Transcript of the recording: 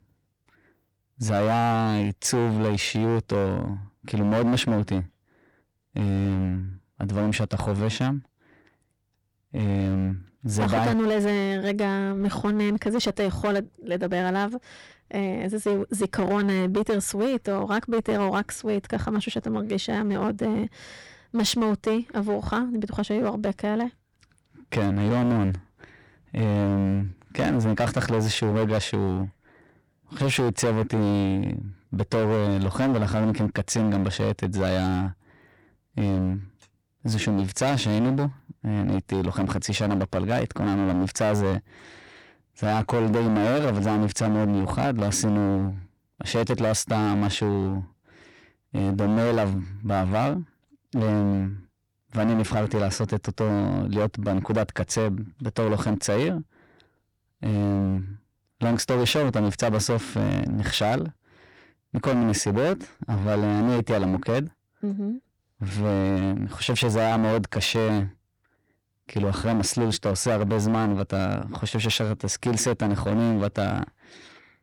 זה היה עיצוב לאישיות, או כאילו מאוד משמעותי. Um, הדברים שאתה חווה שם, um, זה ביי. קח אותנו לאיזה רגע מכונן כזה שאתה יכול לדבר עליו, איזה uh, זיכרון ביטר uh, סוויט, או רק ביטר או רק סוויט, ככה משהו שאתה מרגיש שהיה מאוד uh, משמעותי עבורך, אני בטוחה שהיו הרבה כאלה. כן, היו המון. Um, כן, אז אני אקח אותך לאיזשהו רגע שהוא... אני חושב שהוא עיצב אותי בתור אה, לוחם, ולאחר מכן קצין גם בשייטת, זה היה איזשהו מבצע שהיינו בו. אני הייתי לוחם חצי שנה בפלגה, התכוננו למבצע הזה. זה היה הכל די מהר, אבל זה היה מבצע מאוד מיוחד, לא עשינו... השייטת לא עשתה משהו אה, דומה אליו בעבר. אה, ואני נבחרתי לעשות את אותו, להיות בנקודת קצה בתור לוחם צעיר. אה, long story short המבצע בסוף נכשל מכל מיני סיבות אבל אני הייתי על המוקד mm-hmm. ואני חושב שזה היה מאוד קשה כאילו אחרי מסלול שאתה עושה הרבה זמן ואתה חושב שיש לך את הסקילסט הנכונים ואתה